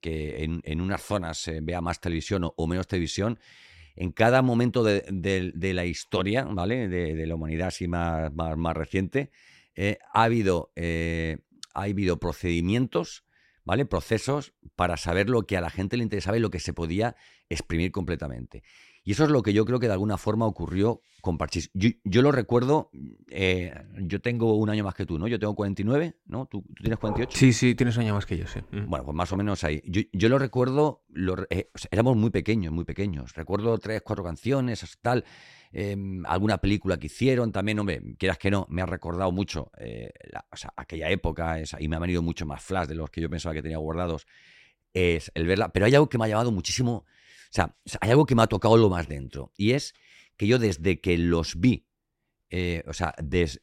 que en, en unas zonas se vea más televisión o, o menos televisión, en cada momento de, de, de la historia ¿vale? de, de la humanidad, así más, más, más reciente, eh, ha, habido, eh, ha habido procedimientos, ¿vale? procesos para saber lo que a la gente le interesaba y lo que se podía exprimir completamente. Y eso es lo que yo creo que de alguna forma ocurrió con Parchís. Yo, yo lo recuerdo, eh, yo tengo un año más que tú, ¿no? Yo tengo 49, ¿no? ¿Tú, ¿Tú tienes 48? Sí, sí, tienes un año más que yo, sí. Bueno, pues más o menos ahí. Yo, yo lo recuerdo, lo, eh, o sea, éramos muy pequeños, muy pequeños. Recuerdo tres, cuatro canciones, tal, eh, alguna película que hicieron, también, hombre, quieras que no, me ha recordado mucho eh, la, o sea, aquella época esa, y me ha venido mucho más flash de los que yo pensaba que tenía guardados, es el verla. Pero hay algo que me ha llevado muchísimo... O sea, hay algo que me ha tocado lo más dentro, y es que yo desde que los vi, eh, o sea, des,